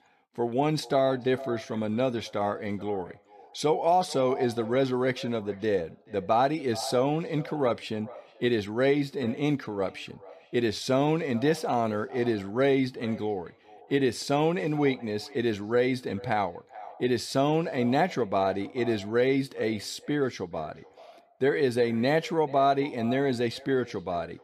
for one star differs from another star in glory so also is the resurrection of the dead the body is sown in corruption it is raised in incorruption it is sown in dishonor it is raised in glory it is sown in weakness it is raised in power it is sown a natural body, it is raised a spiritual body. There is a natural body and there is a spiritual body.